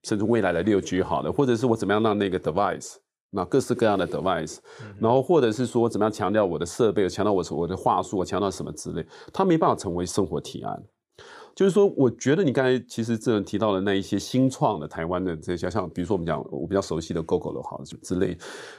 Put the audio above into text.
甚至未来的六 G 好了，或者是我怎么样让那个 device，那各式各样的 device，然后或者是说我怎么样强调我的设备，强调我我的话术，强调什么之类，它没办法成为生活提案。就是说，我觉得你刚才其实智能提到的那一些新创的台湾的这些像，比如说我们讲我比较熟悉的 g o g o e 好之类